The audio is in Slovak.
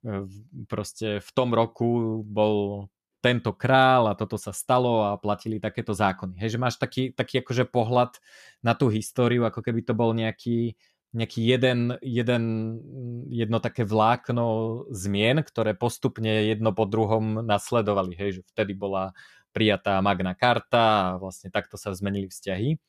proste v tom roku bol tento král a toto sa stalo a platili takéto zákony, hej, že máš taký, taký akože pohľad na tú históriu, ako keby to bol nejaký, nejaký jeden, jeden, jedno také vlákno zmien, ktoré postupne jedno po druhom nasledovali. Hej, že vtedy bola prijatá Magna Carta a vlastne takto sa zmenili vzťahy.